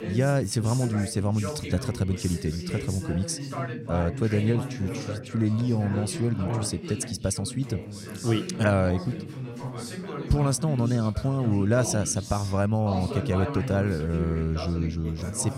y a, c'est vraiment du. C'est vraiment du tra- de la très très bonne qualité, du très très bon comics. Euh, toi, Daniel, tu, tu, tu les lis en mensuel, donc ouais. tu sais peut-être ce qui se passe ensuite. Oui. Euh, écoute, pour l'instant, on en est à un point où là, ça, ça part vraiment en cacahuète totale. Euh, je, je, je ne sais